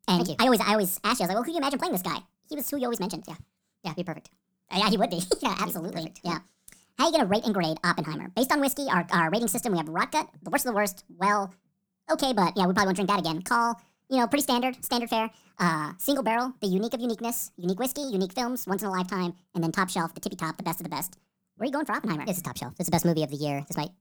And thank you. I always I always asked you. I was like, well, who do you imagine playing this guy? He was who you always mentioned. Yeah, yeah, be perfect. Uh, yeah, he would be. yeah, absolutely. He'd be yeah. yeah. How are you gonna rate and grade Oppenheimer? Based on whiskey, our, our rating system, we have Rotgut, the worst of the worst, well, okay, but yeah, we probably won't drink that again. Call, you know, pretty standard, standard fare, uh, single barrel, the unique of uniqueness, unique whiskey, unique films, once in a lifetime, and then top shelf, the tippy top, the best of the best. Where are you going for Oppenheimer? This is top shelf. This is the best movie of the year. This might